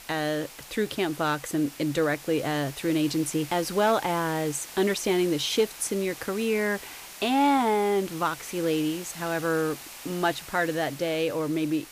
uh, through Camp Vox and, and directly uh, through an agency, as well as understanding the shifts in your career and Voxy ladies, however. Much part of that day, or maybe